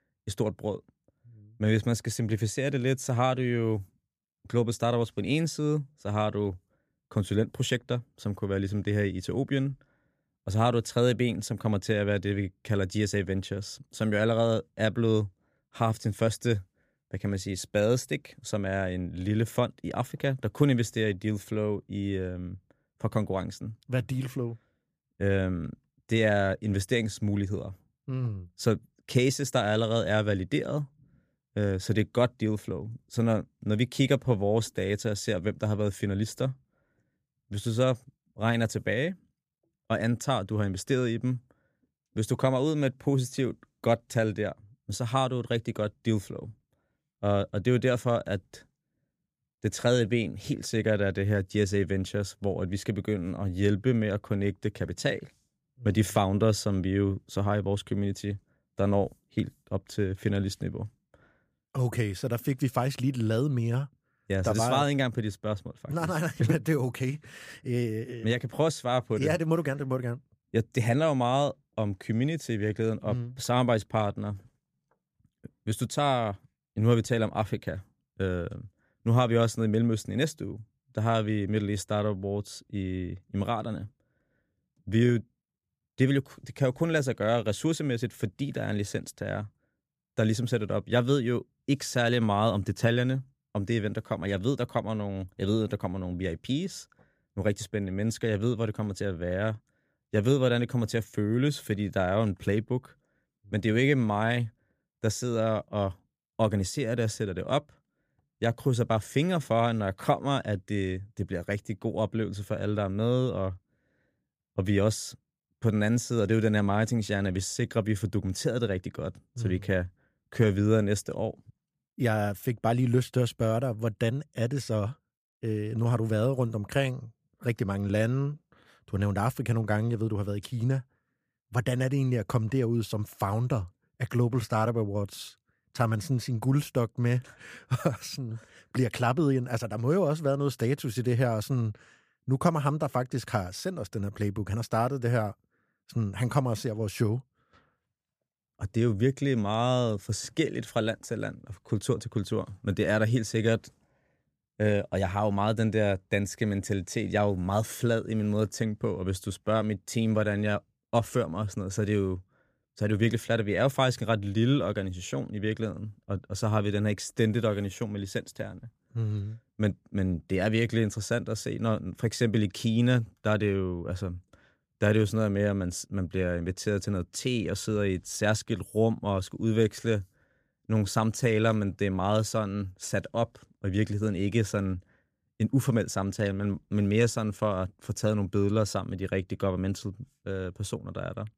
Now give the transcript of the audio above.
et stort brød. Men hvis man skal simplificere det lidt, så har du jo Global Startups på den ene side, så har du konsulentprojekter, som kunne være ligesom det her i Etiopien. og så har du et tredje ben, som kommer til at være det, vi kalder GSA Ventures, som jo allerede er blevet haft sin første, hvad kan man sige, spadestik, som er en lille fond i Afrika, der kun investerer i dealflow i øhm, for konkurrencen. Hvad dealflow? Øhm, det er investeringsmuligheder. Mm. Så cases der allerede er valideret, øh, så det er godt dealflow. Så når når vi kigger på vores data og ser hvem der har været finalister. Hvis du så regner tilbage og antager, at du har investeret i dem, hvis du kommer ud med et positivt godt tal der, så har du et rigtig godt deal flow. Og, det er jo derfor, at det tredje ben helt sikkert er det her GSA Ventures, hvor vi skal begynde at hjælpe med at connecte kapital med de founders, som vi jo så har i vores community, der når helt op til finalistniveau. Okay, så der fik vi faktisk lige lavet mere Ja, så der det svarede bare... ikke engang på dit spørgsmål, faktisk. Nej, nej, nej, det er okay. Øh, Men jeg kan prøve at svare på det. Ja, det må du gerne, det må du gerne. Ja, det handler jo meget om community i virkeligheden, og mm. samarbejdspartner. Hvis du tager, nu har vi talt om Afrika, øh, nu har vi også noget i Mellemøsten i næste uge, der har vi Middle East Startup Awards i Emiraterne. Vi jo, det, vil jo, det kan jo kun lade sig gøre ressourcemæssigt, fordi der er en licens der, er, der er ligesom sætter det op. Jeg ved jo ikke særlig meget om detaljerne, om det event, der kommer. Jeg ved, der kommer nogle, jeg ved, at der kommer nogle VIP's, nogle rigtig spændende mennesker. Jeg ved, hvor det kommer til at være. Jeg ved, hvordan det kommer til at føles, fordi der er jo en playbook. Men det er jo ikke mig, der sidder og organiserer det og sætter det op. Jeg krydser bare fingre for, at når jeg kommer, at det, det bliver en rigtig god oplevelse for alle, der er med. Og, og vi også på den anden side, og det er jo den her marketingshjerne, at vi sikrer, at vi får dokumenteret det rigtig godt, mm. så vi kan køre videre næste år. Jeg fik bare lige lyst til at spørge dig, hvordan er det så, øh, nu har du været rundt omkring rigtig mange lande, du har nævnt Afrika nogle gange, jeg ved, du har været i Kina. Hvordan er det egentlig at komme derud som founder af Global Startup Awards? Tager man sådan sin guldstok med og sådan bliver klappet i altså der må jo også være noget status i det her. Og sådan, nu kommer ham, der faktisk har sendt os den her playbook, han har startet det her, sådan, han kommer og ser vores show og det er jo virkelig meget forskelligt fra land til land og fra kultur til kultur, men det er der helt sikkert, øh, og jeg har jo meget den der danske mentalitet. Jeg er jo meget flad i min måde at tænke på, og hvis du spørger mit team, hvordan jeg opfører mig og sådan noget, så er det jo så er det jo virkelig fladt. Og vi er jo faktisk en ret lille organisation i virkeligheden, og, og så har vi den her extended organisation med licenstagerne. Mm-hmm. Men, men det er virkelig interessant at se, når for eksempel i Kina, der er det jo altså der er det jo sådan noget med, at man bliver inviteret til noget te og sidder i et særskilt rum og skal udveksle nogle samtaler, men det er meget sådan sat op, og i virkeligheden ikke sådan en uformel samtale, men mere sådan for at få taget nogle bødler sammen med de rigtige governmental personer, der er der.